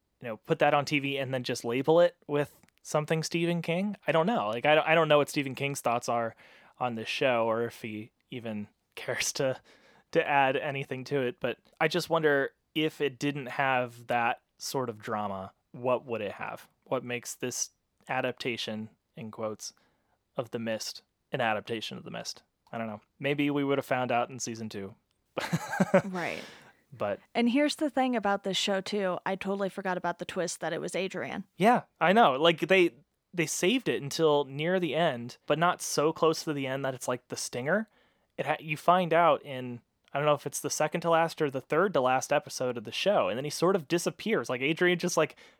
you know, put that on TV and then just label it with something Stephen King? I don't know. Like I I don't know what Stephen King's thoughts are on this show or if he even cares to to add anything to it. But I just wonder if it didn't have that sort of drama, what would it have? What makes this adaptation in quotes of The Mist an adaptation of The Mist? I don't know. Maybe we would have found out in season two, right? But and here's the thing about this show too. I totally forgot about the twist that it was Adrian. Yeah, I know. Like they they saved it until near the end, but not so close to the end that it's like the stinger. It ha- you find out in. I don't know if it's the second to last or the third to last episode of the show, and then he sort of disappears. Like Adrian just like